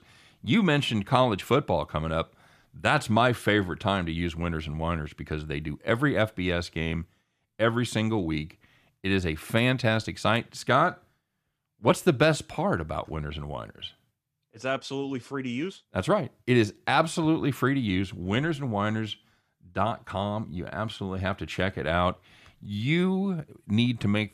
You mentioned college football coming up. That's my favorite time to use Winners and Winers because they do every FBS game every single week. It is a fantastic site. Scott, what's the best part about Winners and Winers? It's absolutely free to use. That's right. It is absolutely free to use. WinnersandWiners.com. You absolutely have to check it out. You need to make